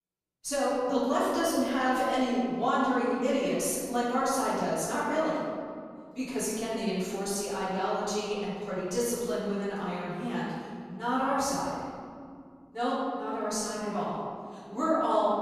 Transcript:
So, the left doesn't have any wandering idiots like our side does. Not really. Because, again, they enforce the ideology and party discipline with an iron hand. Not our side. No, nope, not our side at all. We're all,